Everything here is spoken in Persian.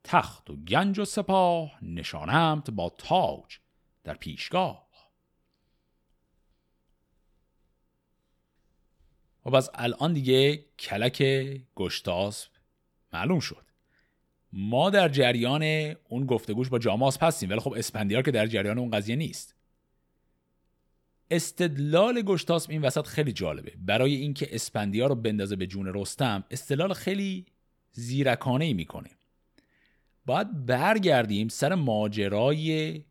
تخت و گنج و سپاه نشانمت با تاج در پیشگاه و بس الان دیگه کلک گشتاسب معلوم شد ما در جریان اون گفتگوش با جاماس هستیم ولی خب اسپندیار که در جریان اون قضیه نیست استدلال گشتاسب این وسط خیلی جالبه برای اینکه اسپندیار رو بندازه به جون رستم استدلال خیلی زیرکانه ای میکنه باید برگردیم سر ماجرای